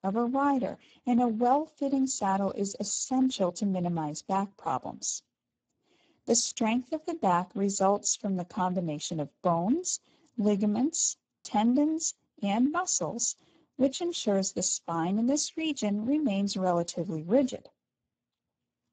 of a rider, and a well fitting saddle is essential to minimize back problems. The strength of the back results from the combination of bones, ligaments, tendons, and muscles. Which ensures the spine in this region remains relatively rigid.